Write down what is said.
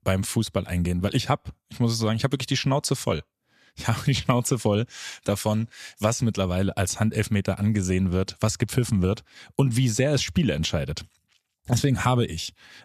beim Fußball eingehen, weil ich habe, ich muss es sagen, ich habe wirklich die Schnauze voll. Ich habe die Schnauze voll davon, was mittlerweile als Handelfmeter angesehen wird, was gepfiffen wird und wie sehr es Spiele entscheidet. Deswegen habe ich